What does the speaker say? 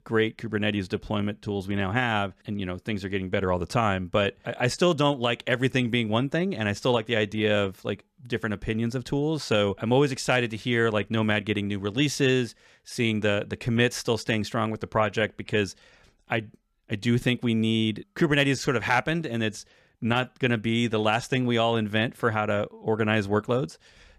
great Kubernetes deployment tools we now have, and you know, things are getting better all the time, but I, I still don't like everything being one thing, and I still like the idea of like different opinions of tools. So I'm always excited to hear like Nomad getting new releases, seeing the the commits still staying strong with the project because I I do think we need Kubernetes sort of happened and it's not gonna be the last thing we all invent for how to organize workloads.